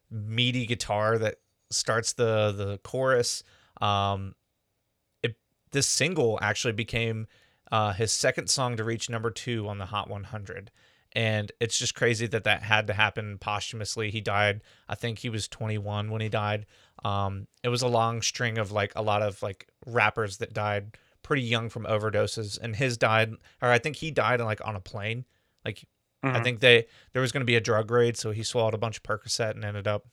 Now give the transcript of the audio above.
meaty guitar that. Starts the the chorus. Um, it this single actually became, uh, his second song to reach number two on the Hot 100, and it's just crazy that that had to happen posthumously. He died. I think he was 21 when he died. Um, it was a long string of like a lot of like rappers that died pretty young from overdoses, and his died or I think he died in, like on a plane. Like, mm-hmm. I think they there was going to be a drug raid, so he swallowed a bunch of Percocet and ended up,